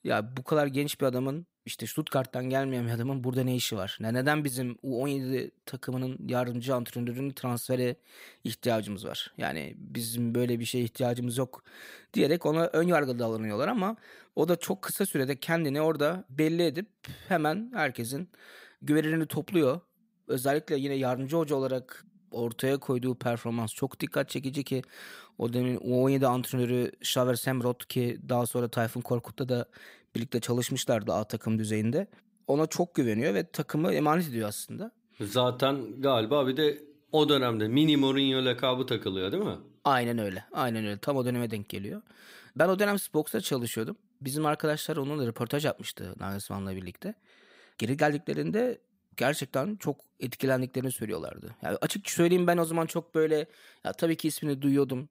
ya bu kadar genç bir adamın işte Stuttgart'tan gelmeyen bir adamın burada ne işi var? Ne neden bizim U17 takımının yardımcı antrenörünün transfere ihtiyacımız var? Yani bizim böyle bir şeye ihtiyacımız yok diyerek ona ön yargı alınıyorlar ama o da çok kısa sürede kendini orada belli edip hemen herkesin güvenini topluyor. Özellikle yine yardımcı hoca olarak ortaya koyduğu performans çok dikkat çekici ki o dönemin U17 antrenörü Şaver Semrot ki daha sonra Tayfun Korkut'ta da birlikte çalışmışlardı A takım düzeyinde. Ona çok güveniyor ve takımı emanet ediyor aslında. Zaten galiba bir de o dönemde Mini Mourinho lakabı takılıyor değil mi? Aynen öyle. Aynen öyle. Tam o döneme denk geliyor. Ben o dönem Spoks'ta çalışıyordum. Bizim arkadaşlar onunla da röportaj yapmıştı Nagelsmann'la birlikte. Geri geldiklerinde gerçekten çok etkilendiklerini söylüyorlardı. Yani açıkça söyleyeyim ben o zaman çok böyle ya tabii ki ismini duyuyordum.